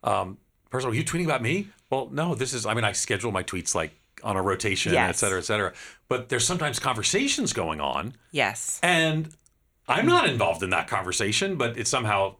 first of all, you tweeting about me? Well, no, this is. I mean, I schedule my tweets like on a rotation, yes. et etc., cetera, etc. Cetera. But there's sometimes conversations going on. Yes. And I'm not involved in that conversation, but it's somehow